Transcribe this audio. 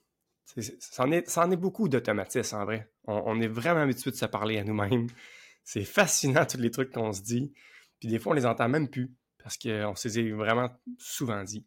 Ça est, est beaucoup d'automatisme, en vrai. On, on est vraiment habitué de se parler à nous-mêmes. C'est fascinant, tous les trucs qu'on se dit. Puis des fois, on les entend même plus. Parce qu'on s'est vraiment souvent dit.